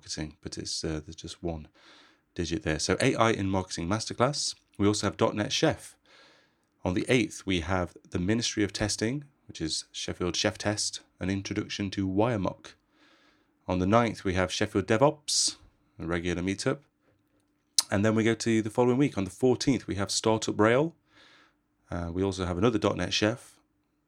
but it's uh, there's just one digit there. So AI in marketing masterclass. We also have .NET Chef. On the eighth, we have the Ministry of Testing, which is Sheffield Chef Test, an introduction to Wiremock. On the 9th, we have Sheffield DevOps, a regular meetup, and then we go to the following week. On the fourteenth, we have Startup Rail. Uh, we also have another .NET chef